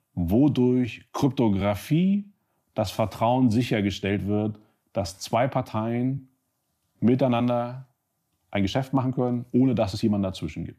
wodurch kryptographie das vertrauen sichergestellt wird dass zwei parteien miteinander ein geschäft machen können ohne dass es jemand dazwischen